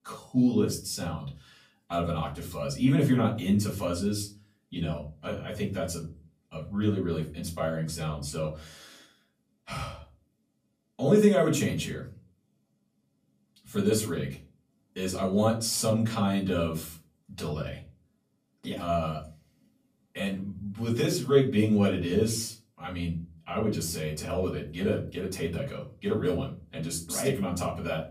coolest sound out of an octave fuzz even if you're not into fuzzes you know i, I think that's a, a really really inspiring sound so only thing i would change here for this rig is i want some kind of delay yeah uh and with this rig being what it is, I mean, I would just say, to hell with it, get a get a tape echo, get a real one, and just right. stick it on top of that